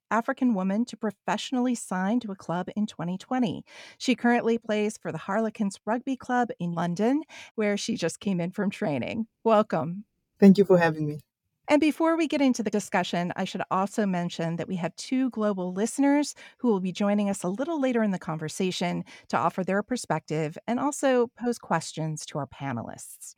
African woman to professionally sign to a club in 2020. She currently plays for the Harlequins Rugby Club in London, where she just came in from training. Welcome. Thank you for having me. And before we get into the discussion, I should also mention that we have two global listeners who will be joining us a little later in the conversation to offer their perspective and also pose questions to our panelists.